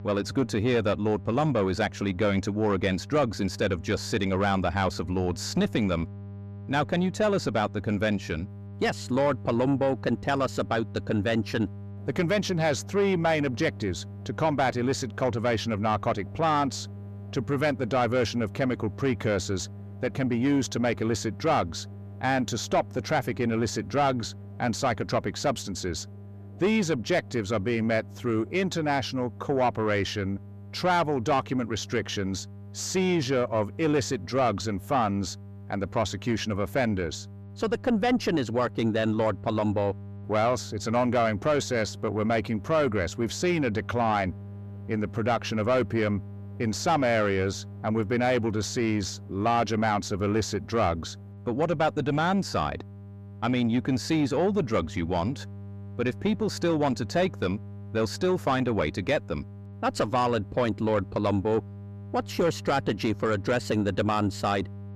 Well, it's good to hear that Lord Palumbo is actually going to war against drugs instead of just sitting around the House of Lords sniffing them. Now, can you tell us about the convention? Yes, Lord Palumbo can tell us about the convention. The Convention has three main objectives to combat illicit cultivation of narcotic plants, to prevent the diversion of chemical precursors that can be used to make illicit drugs, and to stop the traffic in illicit drugs and psychotropic substances. These objectives are being met through international cooperation, travel document restrictions, seizure of illicit drugs and funds, and the prosecution of offenders. So the Convention is working then, Lord Palumbo? Well, it's an ongoing process, but we're making progress. We've seen a decline in the production of opium in some areas, and we've been able to seize large amounts of illicit drugs. But what about the demand side? I mean, you can seize all the drugs you want, but if people still want to take them, they'll still find a way to get them. That's a valid point, Lord Palumbo. What's your strategy for addressing the demand side?